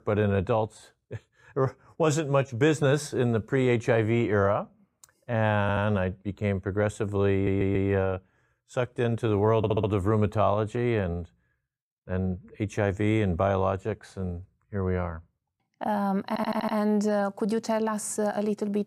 But in adults, there wasn't much business in the pre-HIV era, and I became progressively uh, sucked into the world of rheumatology and and HIV and biologics, and here we are. Um, and uh, could you tell us a little